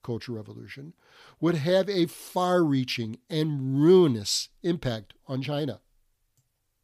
cultural revolution would have a far-reaching and ruinous impact on china